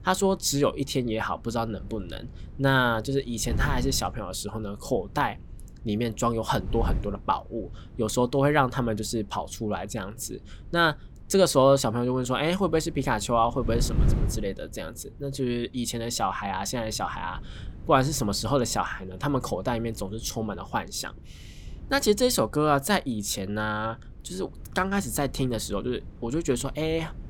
他说：“只有一天也好，不知道能不能。那就是以前他还是小朋友的时候呢，口袋里面装有很多很多的宝物，有时候都会让他们就是跑出来这样子。那这个时候小朋友就问说：‘诶、欸，会不会是皮卡丘啊？会不会是什么什么之类的这样子？’那就是以前的小孩啊，现在的小孩啊，不管是什么时候的小孩呢，他们口袋里面总是充满了幻想。那其实这一首歌啊，在以前呢、啊，就是刚开始在听的时候，就是我就觉得说：‘诶、欸。